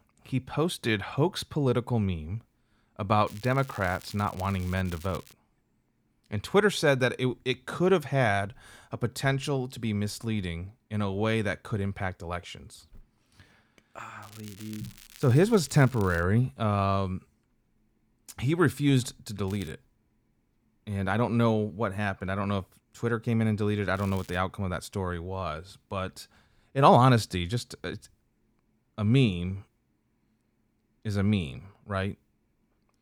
he posted hoax political meme about democrats not wanting men to vote and twitter said that it, it could have had a potential to be misleading in a way that could impact elections. Olly, dude. so his was temporary um, he refused to delete it and i don't know what happened i don't know if twitter came in and deleted it. i don't know what the outcome of that story was but in all honesty just a, a meme is a meme right